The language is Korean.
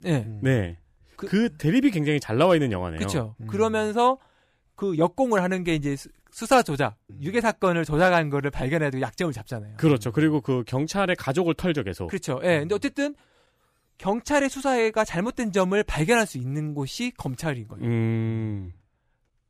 네그 네. 음. 그 대립이 굉장히 잘 나와 있는 영화네요. 그렇죠. 음. 그러면서 그 역공을 하는 게 이제. 수사 조작, 유괴 사건을 조작한 거를 발견해도 약점을 잡잖아요. 그렇죠. 음. 그리고 그 경찰의 가족을 털죠, 계속. 그렇죠. 예. 네. 음. 근데 어쨌든, 경찰의 수사회가 잘못된 점을 발견할 수 있는 곳이 검찰인 거예요. 음.